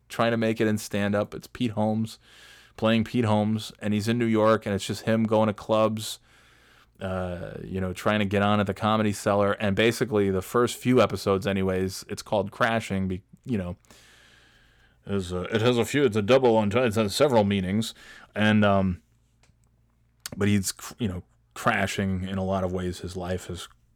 trying to make it in stand up. It's Pete Holmes playing Pete Holmes. And he's in New York and it's just him going to clubs. Uh, you know trying to get on at the comedy cellar and basically the first few episodes anyways it's called crashing you know is a, it has a few it's a double entendre it has several meanings and um, but he's you know crashing in a lot of ways his life has,